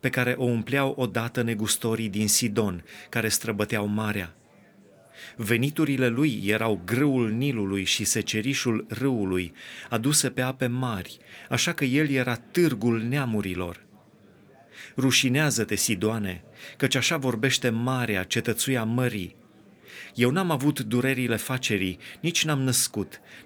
pe care o umpleau odată negustorii din Sidon, care străbăteau marea. Veniturile lui erau grâul Nilului și secerișul râului, aduse pe ape mari, așa că el era târgul neamurilor. Rușinează-te, Sidoane, căci așa vorbește marea cetățuia mării. Eu n-am avut durerile facerii, nici n-am născut,